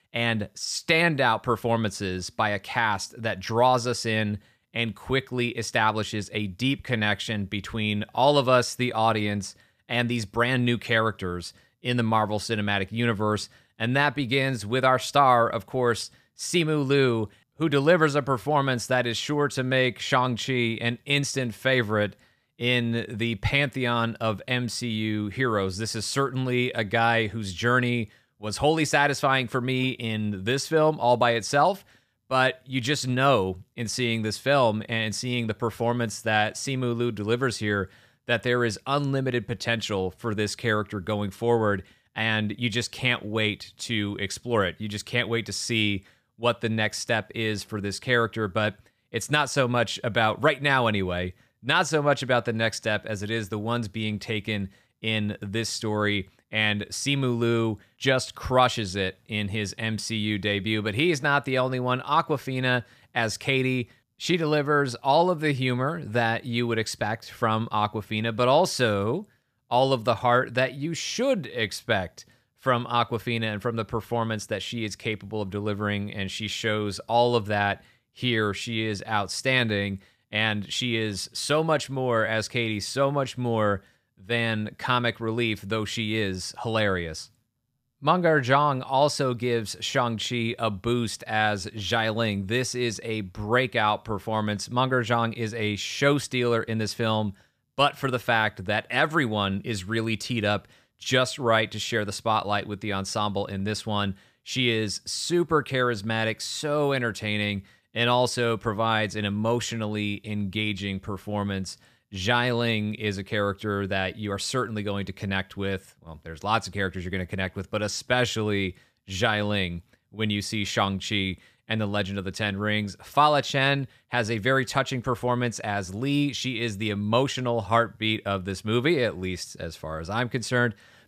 and standout performances by a cast that draws us in and quickly establishes a deep connection between all of us, the audience, and these brand new characters in the Marvel Cinematic Universe. And that begins with our star, of course, Simu Lu, who delivers a performance that is sure to make Shang-Chi an instant favorite. In the pantheon of MCU heroes. This is certainly a guy whose journey was wholly satisfying for me in this film all by itself. But you just know in seeing this film and seeing the performance that Simu Lu delivers here that there is unlimited potential for this character going forward. And you just can't wait to explore it. You just can't wait to see what the next step is for this character. But it's not so much about, right now anyway. Not so much about the next step as it is the ones being taken in this story. And Simu Liu just crushes it in his MCU debut, but he is not the only one. Aquafina, as Katie, she delivers all of the humor that you would expect from Aquafina, but also all of the heart that you should expect from Aquafina and from the performance that she is capable of delivering. And she shows all of that here. She is outstanding. And she is so much more as Katie, so much more than comic relief, though she is hilarious. Monger Zhang also gives Shang-Chi a boost as Xiaoling. This is a breakout performance. Monger Zhang is a show stealer in this film, but for the fact that everyone is really teed up just right to share the spotlight with the ensemble in this one. She is super charismatic, so entertaining. And also provides an emotionally engaging performance. Ling is a character that you are certainly going to connect with. Well, there's lots of characters you're going to connect with, but especially Zhai Ling when you see Shang Chi and the Legend of the Ten Rings. Fala Chen has a very touching performance as Li. She is the emotional heartbeat of this movie, at least as far as I'm concerned.